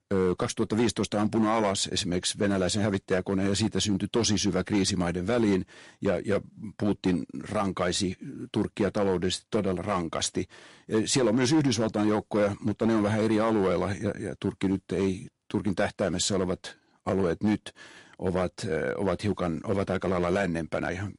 2015 puna alas esimerkiksi venäläisen hävittäjäkoneen ja siitä syntyi tosi syvä kriisimaiden väliin ja, ja Putin rankaisi Turkkia taloudellisesti todella rankasti. Siellä on myös Yhdysvaltain joukkoja, mutta ne on vähän eri alueilla ja, ja Turkki nyt ei, Turkin tähtäimessä olevat alueet nyt ovat, ovat hiukan, ovat aika lailla lännempänä ja